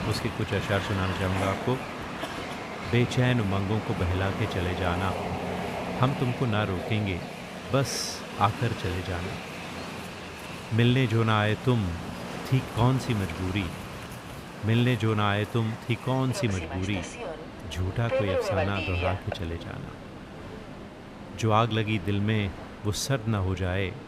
उसके कुछ अशार सुनाना चाहूँगा आपको बेचैन उमंगों को बहला के चले जाना हम तुमको ना रोकेंगे बस आकर चले जाना मिलने जो ना आए तुम थी कौन सी मजबूरी मिलने जो ना आए तुम थी कौन सी मजबूरी झूठा कोई अफसाना दोहरा के चले जाना जो आग लगी दिल में वो सर्द ना हो जाए